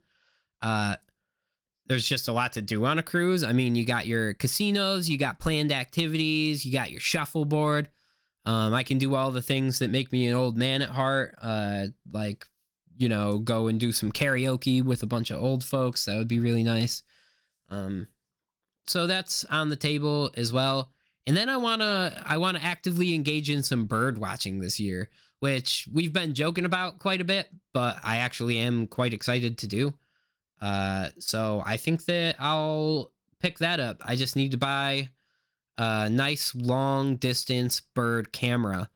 Uh, there's just a lot to do on a cruise. I mean, you got your casinos, you got planned activities, you got your shuffleboard. Um, I can do all the things that make me an old man at heart, uh, like you know, go and do some karaoke with a bunch of old folks. That would be really nice. Um, so that's on the table as well. And then I wanna, I wanna actively engage in some bird watching this year, which we've been joking about quite a bit, but I actually am quite excited to do. Uh, so I think that I'll pick that up. I just need to buy a nice long distance bird camera,